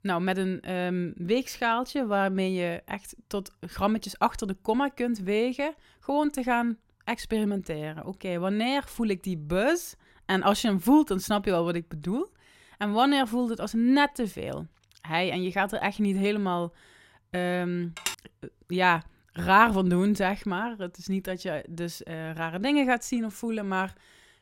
nou met een um, weegschaaltje waarmee je echt tot grammetjes achter de komma kunt wegen, gewoon te gaan experimenteren. Oké, okay, wanneer voel ik die buzz? En als je hem voelt, dan snap je wel wat ik bedoel. En wanneer voelt het als net te veel? Hey, en je gaat er echt niet helemaal um, ja, raar van doen, zeg maar. Het is niet dat je dus uh, rare dingen gaat zien of voelen, maar